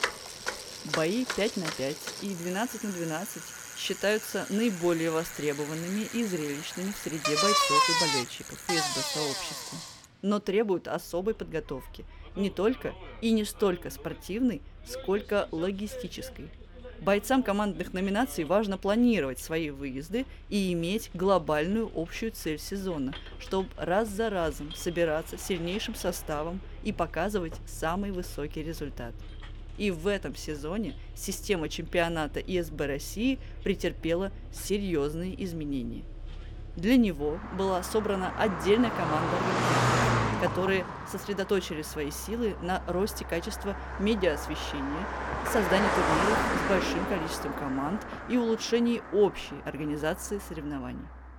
Бои 5 на 5 и 12 на 12 считаются наиболее востребованными и зрелищными в среде бойцов и болельщиков ФСБ сообщества, но требуют особой подготовки, не только и не столько спортивной, сколько логистической. Бойцам командных номинаций важно планировать свои выезды и иметь глобальную общую цель сезона, чтобы раз за разом собираться с сильнейшим составом и показывать самый высокий результат. И в этом сезоне система чемпионата ИСБ России претерпела серьезные изменения. Для него была собрана отдельная команда организаторов, которые сосредоточили свои силы на росте качества медиаосвещения, и создании турниров с большим количеством команд и улучшении общей организации соревнований.